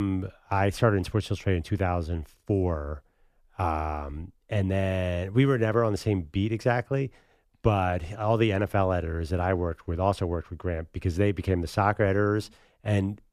i started in sports illustrated in 2004 um and then we were never on the same beat exactly but all the nfl editors that i worked with also worked with grant because they became the soccer editors and,